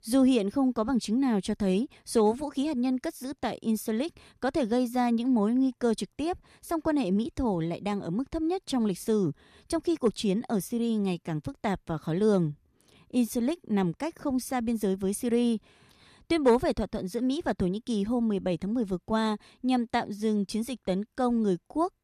dù hiện không có bằng chứng nào cho thấy số vũ khí hạt nhân cất giữ tại Incelix có thể gây ra những mối nguy cơ trực tiếp, song quan hệ Mỹ-Thổ lại đang ở mức thấp nhất trong lịch sử, trong khi cuộc chiến ở Syria ngày càng phức tạp và khó lường. Incelix nằm cách không xa biên giới với Syria. Tuyên bố về thỏa thuận giữa Mỹ và Thổ Nhĩ Kỳ hôm 17 tháng 10 vừa qua nhằm tạm dừng chiến dịch tấn công người quốc